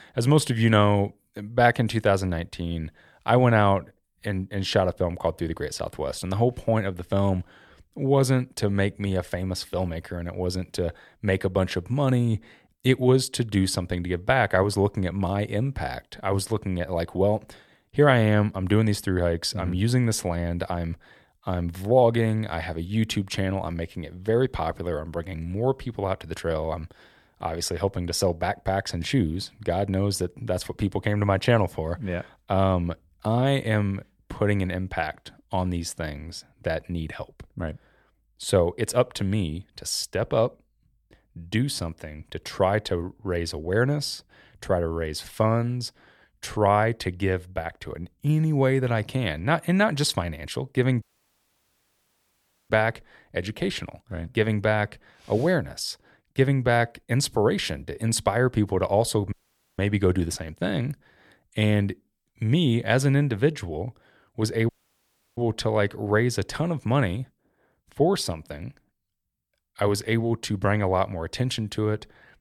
as most of you know back in 2019 i went out and and shot a film called through the great southwest and the whole point of the film wasn't to make me a famous filmmaker and it wasn't to make a bunch of money it was to do something to give back. I was looking at my impact. I was looking at like well here I am I'm doing these three hikes mm-hmm. I'm using this land I'm I'm vlogging I have a YouTube channel I'm making it very popular. I'm bringing more people out to the trail. I'm obviously helping to sell backpacks and shoes. God knows that that's what people came to my channel for yeah um, I am putting an impact on these things that need help right So it's up to me to step up do something to try to raise awareness, try to raise funds, try to give back to it in any way that I can. Not and not just financial, giving back educational, right. giving back awareness, giving back inspiration to inspire people to also maybe go do the same thing. And me as an individual was able to like raise a ton of money for something. I was able to bring a lot more attention to it.